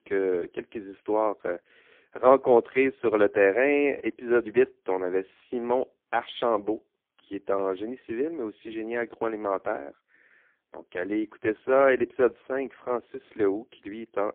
quelques histoires rencontrées sur le terrain. Épisode 8, on avait Simon Archambault, qui est en génie civil, mais aussi génie agroalimentaire. Donc, allez écouter ça. Et l'épisode 5, Francis Lehou, qui lui est en